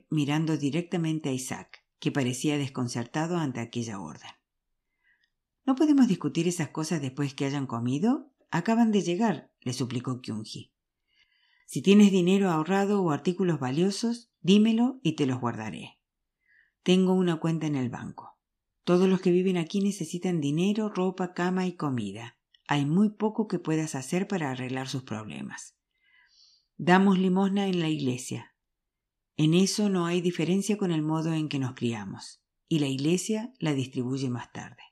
mirando directamente a Isaac, que parecía desconcertado ante aquella orden. ¿No podemos discutir esas cosas después que hayan comido? Acaban de llegar, le suplicó Kyung-hee. Si tienes dinero ahorrado o artículos valiosos, dímelo y te los guardaré. Tengo una cuenta en el banco. Todos los que viven aquí necesitan dinero, ropa, cama y comida. Hay muy poco que puedas hacer para arreglar sus problemas. Damos limosna en la iglesia. En eso no hay diferencia con el modo en que nos criamos. Y la iglesia la distribuye más tarde.